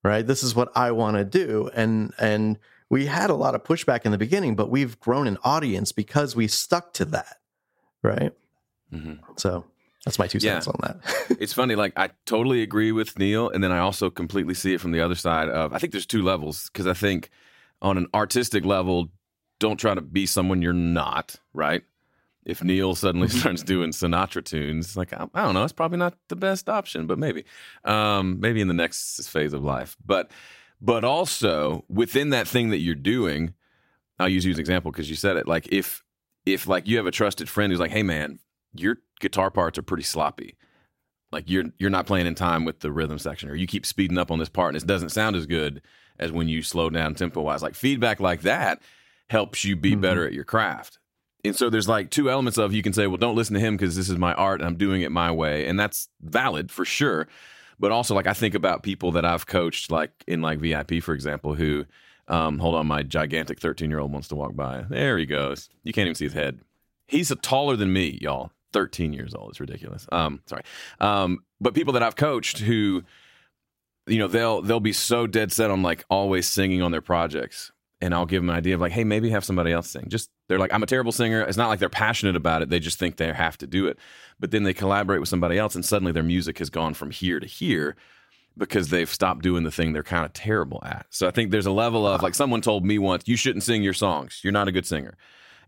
right? This is what I want to do, and and we had a lot of pushback in the beginning, but we've grown an audience because we stuck to that. Right. Mm-hmm. So that's my two cents yeah. on that. it's funny. Like, I totally agree with Neil. And then I also completely see it from the other side of, I think there's two levels. Cause I think on an artistic level, don't try to be someone you're not. Right. If Neil suddenly starts doing Sinatra tunes, like, I don't know. It's probably not the best option, but maybe, um, maybe in the next phase of life. But, but also within that thing that you're doing, I'll use you as an example because you said it. Like if if like you have a trusted friend who's like, hey man, your guitar parts are pretty sloppy. Like you're you're not playing in time with the rhythm section, or you keep speeding up on this part and it doesn't sound as good as when you slow down tempo wise. Like feedback like that helps you be mm-hmm. better at your craft. And so there's like two elements of you can say, well, don't listen to him because this is my art and I'm doing it my way, and that's valid for sure. But also, like I think about people that I've coached, like in like VIP, for example. Who, um, hold on, my gigantic thirteen-year-old wants to walk by. There he goes. You can't even see his head. He's taller than me, y'all. Thirteen years old. It's ridiculous. Um, sorry. Um, but people that I've coached who, you know, they'll they'll be so dead set on like always singing on their projects, and I'll give them an idea of like, hey, maybe have somebody else sing. Just. They're like, I'm a terrible singer. It's not like they're passionate about it. They just think they have to do it. But then they collaborate with somebody else, and suddenly their music has gone from here to here because they've stopped doing the thing they're kind of terrible at. So I think there's a level of, like someone told me once, you shouldn't sing your songs. You're not a good singer.